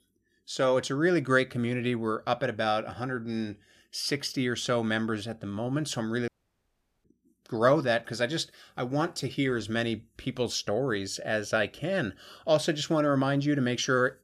so it's a really great community we're up at about 160 or so members at the moment so I'm really grow that because i just i want to hear as many people's stories as i can also just want to remind you to make sure